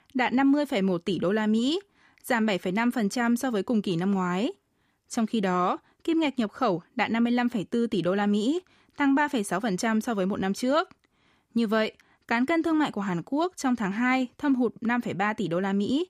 đạt 50,1 tỷ đô la Mỹ giảm 7,5% so với cùng kỳ năm ngoái. Trong khi đó, kim ngạch nhập khẩu đạt 55,4 tỷ đô la Mỹ, tăng 3,6% so với một năm trước. Như vậy, cán cân thương mại của Hàn Quốc trong tháng 2 thâm hụt 5,3 tỷ đô la Mỹ,